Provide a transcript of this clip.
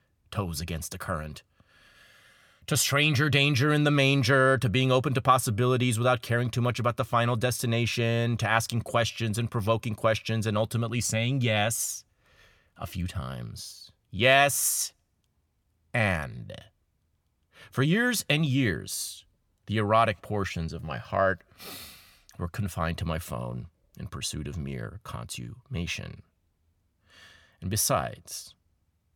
toes against the current to stranger danger in the manger, to being open to possibilities without caring too much about the final destination, to asking questions and provoking questions and ultimately saying yes a few times. Yes and. For years and years, the erotic portions of my heart were confined to my phone in pursuit of mere consummation. And besides,